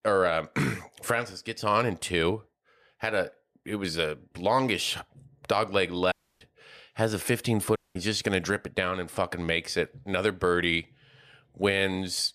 or uh francis gets on in two had a it was a longish dog leg left has a 15 footer he's just gonna drip it down and fucking makes it another birdie wins